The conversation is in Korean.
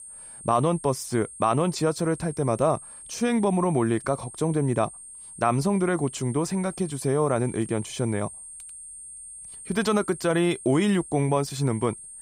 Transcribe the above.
만원 버스, 만원 지하철을 탈 때마다 추행범으로 몰릴까 걱정됩니다. 남성들의 고충도 생각해주세요라는 의견 주셨네요. 휴대전화 끝자리 5160번 쓰시는 분.